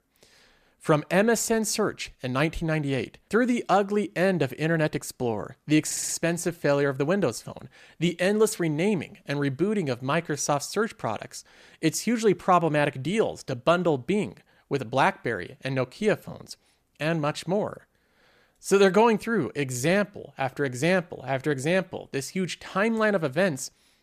from MSN Search in 1998 through the ugly end of Internet Explorer, the expensive failure of the Windows Phone, the endless renaming and rebooting of Microsoft search products, its hugely problematic deals to bundle Bing with BlackBerry and Nokia phones, and much more. So, they're going through example after example after example, this huge timeline of events